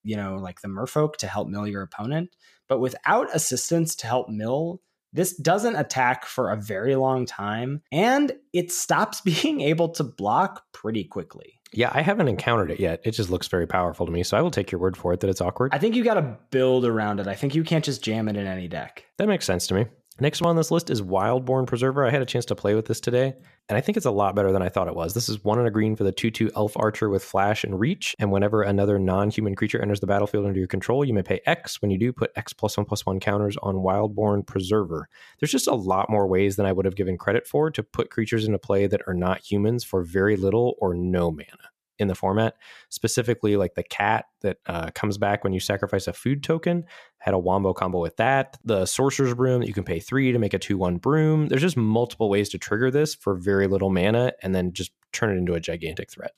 you know, like the merfolk to help mill your opponent, but without assistance to help mill, this doesn't attack for a very long time and it stops being able to block pretty quickly. Yeah, I haven't encountered it yet. It just looks very powerful to me. So I will take your word for it that it's awkward. I think you got to build around it. I think you can't just jam it in any deck. That makes sense to me. Next one on this list is Wildborn Preserver. I had a chance to play with this today and i think it's a lot better than i thought it was this is one in a green for the 2-2 elf archer with flash and reach and whenever another non-human creature enters the battlefield under your control you may pay x when you do put x plus 1 plus 1 counters on wildborn preserver there's just a lot more ways than i would have given credit for to put creatures into play that are not humans for very little or no mana in the format, specifically like the cat that uh, comes back when you sacrifice a food token, had a wombo combo with that. The sorcerer's broom, you can pay three to make a 2 1 broom. There's just multiple ways to trigger this for very little mana and then just turn it into a gigantic threat.